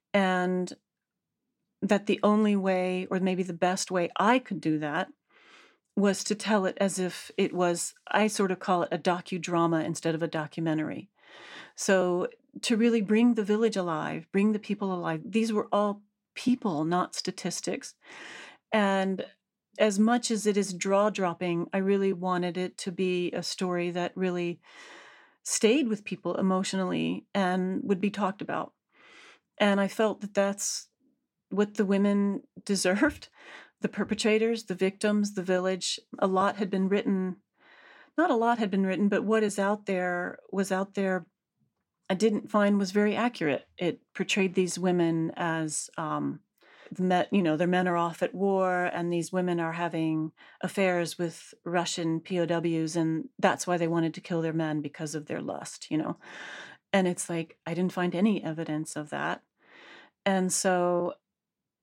and that the only way or maybe the best way I could do that was to tell it as if it was, I sort of call it a docudrama instead of a documentary. So to really bring the village alive, bring the people alive, these were all people, not statistics. And as much as it is draw dropping, I really wanted it to be a story that really stayed with people emotionally and would be talked about. And I felt that that's what the women deserved. the perpetrators the victims the village a lot had been written not a lot had been written but what is out there was out there i didn't find was very accurate it portrayed these women as um met, you know their men are off at war and these women are having affairs with russian pows and that's why they wanted to kill their men because of their lust you know and it's like i didn't find any evidence of that and so